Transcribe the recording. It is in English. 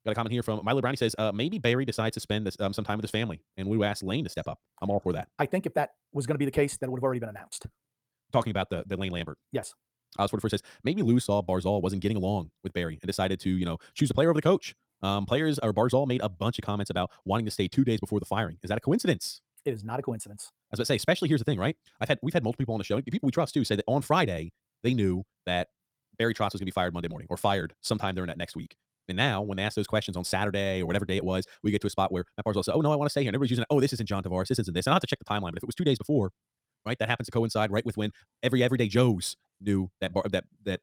got a comment here from Milo Brownie says "Uh, maybe Barry decides to spend this, um, some time with his family. And Lou asked Lane to step up. I'm all for that. I think if that was gonna be the case, that it would have already been announced. Talking about the, the Lane Lambert. Yes. I was first says maybe Lou saw Barzal wasn't getting along with Barry and decided to, you know, choose the player over the coach. Um, players or Barzall made a bunch of comments about wanting to stay two days before the firing. Is that a coincidence? It is not a coincidence. I was about to say, especially here's the thing, right? I've had we've had multiple people on the show, and people we trust too, say that on Friday, they knew that Barry Trotz was going to be fired Monday morning or fired sometime during that next week. And now, when they ask those questions on Saturday or whatever day it was, we get to a spot where Matt Barzell said, "Oh no, I want to stay here." And everybody's using, it, "Oh, this isn't John Tavares. This isn't this." And I will have to check the timeline, but if it was two days before, right, that happens to coincide right with when. Every everyday Joe's knew that Bar, that that